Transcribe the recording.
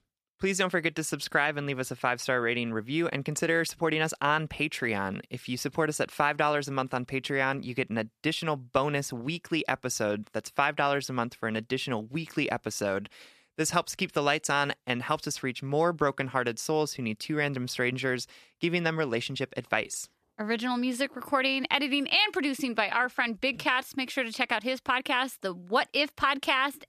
Please don't forget to subscribe and leave us a five-star rating review and consider supporting us on Patreon. If you support us at $5 a month on Patreon, you get an additional bonus weekly episode. That's $5 a month for an additional weekly episode. This helps keep the lights on and helps us reach more brokenhearted souls who need two random strangers, giving them relationship advice. Original music recording, editing, and producing by our friend Big Cats. Make sure to check out his podcast, the What If Podcast.